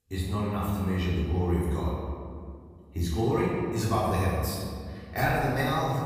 is not enough to measure the glory of God. His glory is above the heavens. Out of the mouth